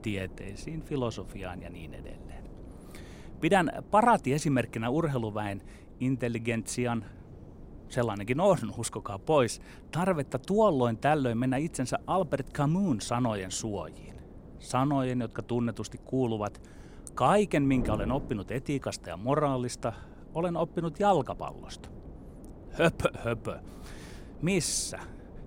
tieteisiin, filosofiaan ja niin edelleen. Pidän parati esimerkkinä urheiluväen intelligentsian sellainenkin on, uskokaa pois, tarvetta tuolloin tällöin mennä itsensä Albert Camus sanojen suojiin. Sanojen, jotka tunnetusti kuuluvat, kaiken minkä olen oppinut etiikasta ja moraalista, olen oppinut jalkapallosta. Höpö, höpö. Missä?